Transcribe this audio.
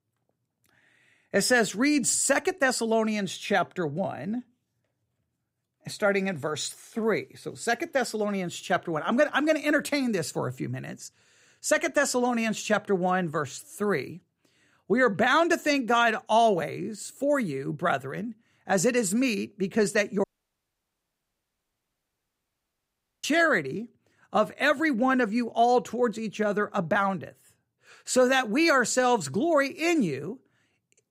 it says read 2 thessalonians chapter one starting at verse three. So 2 Thessalonians chapter one, I'm going to entertain this for a few minutes. 2 Thessalonians chapter one, verse three, we are bound to thank God always for you, brethren, as it is meet, because that your charity of every one of you all towards each other aboundeth, so that we ourselves glory in you,